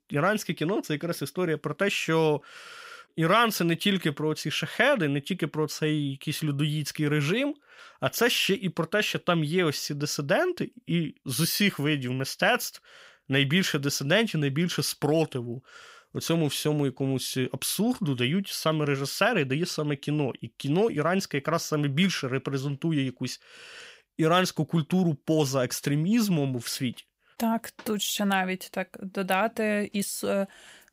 іранське кіно це якраз історія про те, що Іранці не тільки про ці шахеди, не тільки про цей якийсь людоїдський режим, а це ще і про те, що там є ось ці дисиденти, і з усіх видів мистецтв найбільше дисидентів, найбільше спротиву. У цьому всьому якомусь абсурду дають саме режисери дає саме кіно, і кіно іранське якраз саме більше репрезентує якусь іранську культуру поза екстремізмом у світі. Так, тут ще навіть так додати із